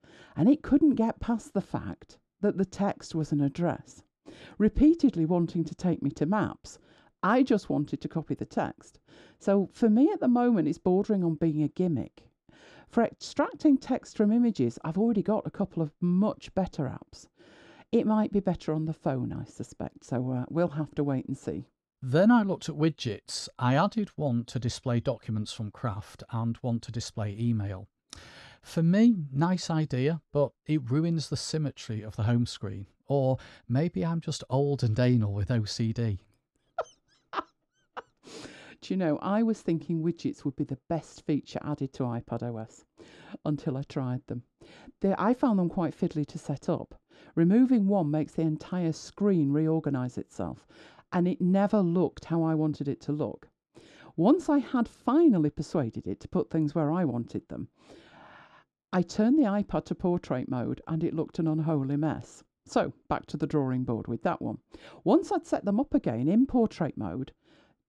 and it couldn't get past the fact that the text was an address. Repeatedly wanting to take me to maps, I just wanted to copy the text. So for me at the moment, it's bordering on being a gimmick. For extracting text from images, I've already got a couple of much better apps. It might be better on the phone, I suspect. So uh, we'll have to wait and see. Then I looked at widgets. I added one to display documents from Craft and one to display email. For me, nice idea, but it ruins the symmetry of the home screen. Or maybe I'm just old and anal with OCD. You know, I was thinking widgets would be the best feature added to iPad OS until I tried them. I found them quite fiddly to set up. Removing one makes the entire screen reorganize itself, and it never looked how I wanted it to look. Once I had finally persuaded it to put things where I wanted them, I turned the iPad to portrait mode and it looked an unholy mess. So back to the drawing board with that one. Once I'd set them up again in portrait mode,